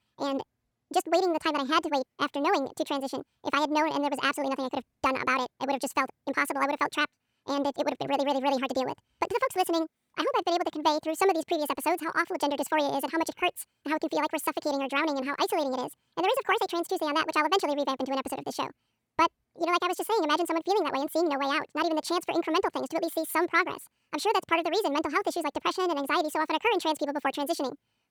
and just waiting the time that i had to wait after knowing to transition if i had known and there was absolutely nothing i could have done about it it would have just felt impossible i would have felt trapped and it, it would have been really really really hard to deal with but to the folks listening I hope I've been able to convey through some of these previous episodes how awful gender dysphoria is and how much it hurts and how it can feel like we're suffocating or drowning and how isolating it is. And there is, of course, a Trans Tuesday on that, which I'll eventually revamp into an episode of this show. But, you know, like I was just saying, imagine someone feeling that way and seeing no way out, not even the chance for incremental things to at least see some progress. I'm sure that's part of the reason mental health issues like depression and anxiety so often occur in trans people before transitioning.